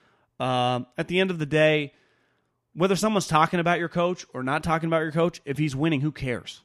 Um, At the end of the day, whether someone's talking about your coach or not talking about your coach, if he's winning, who cares?